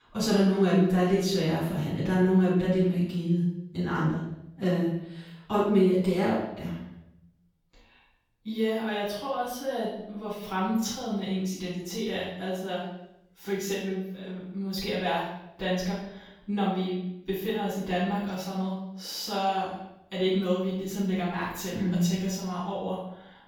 og så er der nogle af dem, der er lidt sværere at forhandle der er nogle af dem, der er lidt mere givet end andre øh, Og men ja, det er jo ja ja, og jeg tror også, at hvor fremtrædende ens identitet er altså, for eksempel måske at være dansker når vi befinder os i Danmark og sådan noget, så er det ikke noget, vi ligesom lægger mærke til mm-hmm. og tænker så meget over.